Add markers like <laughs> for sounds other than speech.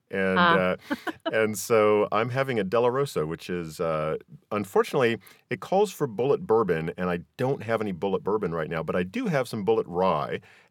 And, huh. <laughs> uh, and so I'm having a Delorosa, which is uh, unfortunately, it calls for bullet bourbon. And I don't have any bullet bourbon right now, but I do have some bullet rye.